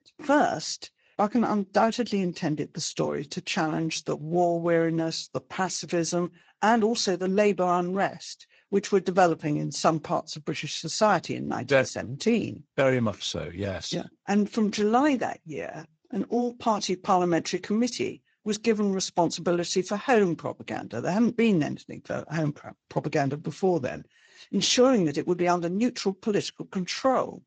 First, Bucken undoubtedly intended the story to challenge the war weariness, the pacifism, and also the labour unrest which were developing in some parts of British society in nineteen seventeen. Very much so, yes. Yeah. And from July that year, an all party parliamentary committee. Was given responsibility for home propaganda. There hadn't been anything for home propaganda before then, ensuring that it would be under neutral political control.